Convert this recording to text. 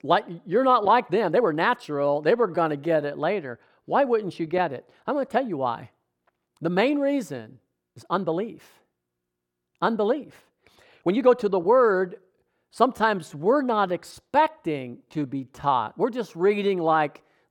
like you're not like them. They were natural, they were going to get it later. Why wouldn't you get it? I'm going to tell you why. The main reason. Is unbelief. Unbelief. When you go to the Word, sometimes we're not expecting to be taught. We're just reading like